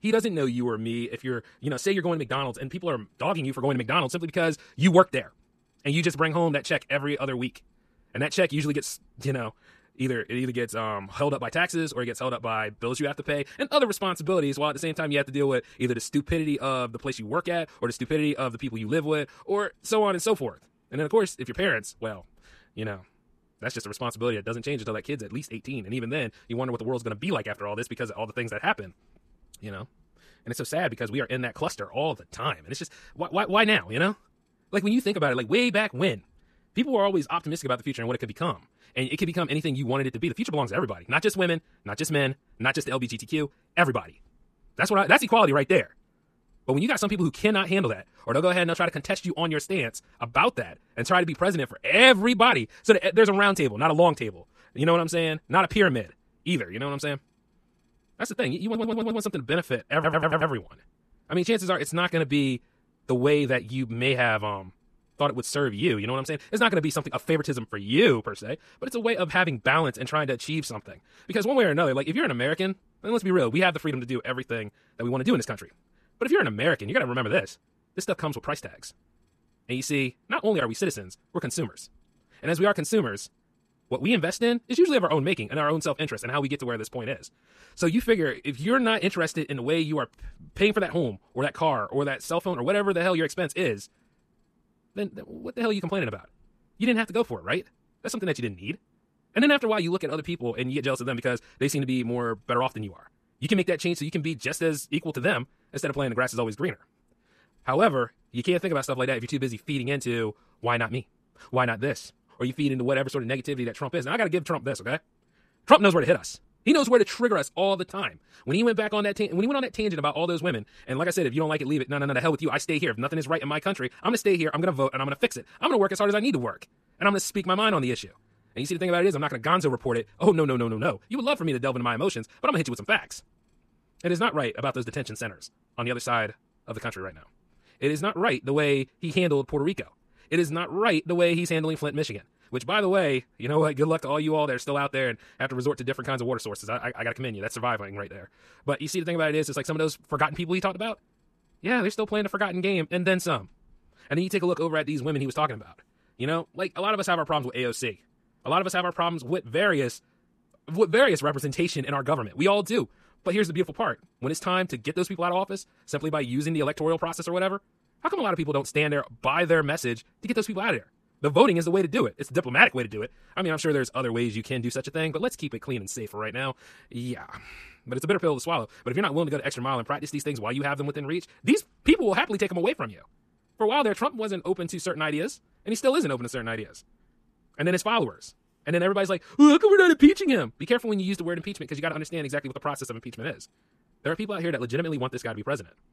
He doesn't know you or me if you're, you know, say you're going to McDonald's and people are dogging you for going to McDonald's simply because you work there and you just bring home that check every other week. And that check usually gets, you know, either it either gets um, held up by taxes or it gets held up by bills you have to pay and other responsibilities while at the same time you have to deal with either the stupidity of the place you work at or the stupidity of the people you live with or so on and so forth. And then, of course, if your parents, well, you know that's just a responsibility that doesn't change until that kids at least 18 and even then you wonder what the world's going to be like after all this because of all the things that happen you know and it's so sad because we are in that cluster all the time and it's just why why why now you know like when you think about it like way back when people were always optimistic about the future and what it could become and it could become anything you wanted it to be the future belongs to everybody not just women not just men not just the LBGTQ, everybody. That's what I. That's equality right there. But when you got some people who cannot handle that, or they'll go ahead and they'll try to contest you on your stance about that, and try to be president for everybody. So that, there's a round table, not a long table. You know what I'm saying? Not a pyramid, either. You know what I'm saying? That's the thing. You, you want something to benefit everyone. I mean, chances are it's not going to be the way that you may have um, thought it would serve you. You know what I'm saying? It's not going to be something of favoritism for you per se, but it's a way of having balance and trying to achieve something. Because one way or another, like if you're an American, and let's be real, we have the freedom to do everything that we want to do in this country. But if you're an American, you got to remember this: this stuff comes with price tags. And you see, not only are we citizens, we're consumers. And as we are consumers, what we invest in is usually of our own making and our own self interest and how we get to where this point is. So you figure if you're not interested in the way you are paying for that home or that car or that cell phone or whatever the hell your expense is, then, then what the hell are you complaining about? You didn't have to go for it, right? That's something that you didn't need. And then after a while, you look at other people and you get jealous of them because they seem to be more better off than you are. You can make that change so you can be just as equal to them instead of playing the grass is always greener. However, you can't think about stuff like that if you're too busy feeding into why not me? Why not this? Or you feed into whatever sort of negativity that Trump is. Now, I got to give Trump this, okay? Trump knows where to hit us. He knows where to trigger us all the time. When he went back on that tan- when he went on that tangent about all those women. And like I said, if you don't like it, leave it. No, no, no, to hell with you. I stay here. If nothing is right in my country, I'm going to stay here. I'm going to vote and I'm going to fix it. I'm going to work as hard as I need to work. And I'm going to speak my mind on the issue. And you see the thing about it is, I'm not going to Gonzo report it. Oh, no, no, no, no, no. You would love for me to delve into my emotions, but I'm going to hit you with some facts. It is not right about those detention centers on the other side of the country right now. It is not right the way he handled Puerto Rico. It is not right the way he's handling Flint, Michigan. Which by the way, you know what? Good luck to all you all that are still out there and have to resort to different kinds of water sources. I I, I gotta commend you. That's surviving right there. But you see the thing about it is it's like some of those forgotten people he talked about yeah they're still playing the forgotten game and then some and then you take a look over at these women he was talking about you know like a lot of us have our problems with aoc a lot of us have our problems with various with various representation in our government we all do but here's the beautiful part when it's time to get those people out of office simply by using the electoral process or whatever how come a lot of people don't stand there by their message to get those people out of there, the voting is the way to do it. It's the diplomatic way to do it. I mean, I'm sure there's other ways you can do such a thing, but let's keep it clean and safe for right now. Yeah. But it's a bitter pill to swallow. But if you're not willing to go the extra mile and practice these things while you have them within reach, these people will happily take them away from you. For a while there, Trump wasn't open to certain ideas, and he still isn't open to certain ideas. And then his followers. And then everybody's like, look, oh, we're not impeaching him. Be careful when you use the word impeachment because you got to understand exactly what the process of impeachment is. There are people out here that legitimately want this guy to be president.